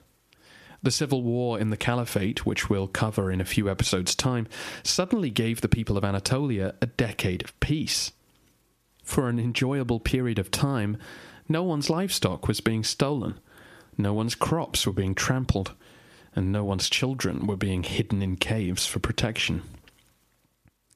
The civil war in the Caliphate, which we'll cover in a few episodes' time, suddenly gave the people of Anatolia a decade of peace. For an enjoyable period of time, no one's livestock was being stolen, no one's crops were being trampled, and no one's children were being hidden in caves for protection.